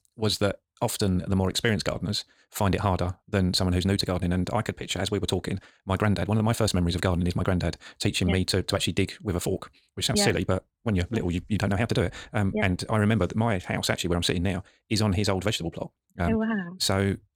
was that often the more experienced gardeners find it harder than someone who's new to gardening and I could picture as we were talking my granddad one of the, my first memories of gardening is my granddad teaching yeah. me to to actually dig with a fork. Which sounds yeah. silly, but when you're yeah. little, you, you don't know how to do it. Um yeah. And I remember that my house, actually, where I'm sitting now, is on his old vegetable plot. Um, oh wow! So